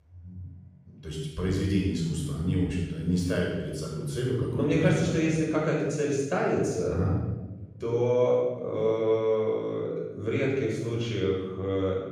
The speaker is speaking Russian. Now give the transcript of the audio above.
То есть произведения искусства, они в общем-то не ставят перед собой целью какую-то. Но мне года. кажется, да. что если какая-то цель ставится, ага. то в редких случаях